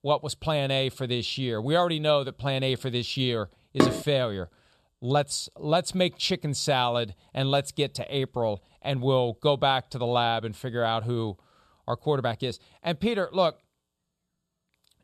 what was Plan A for this year? We already know that Plan A for this year is a failure. Let's let's make chicken salad and let's get to April, and we'll go back to the lab and figure out who our quarterback is. And Peter, look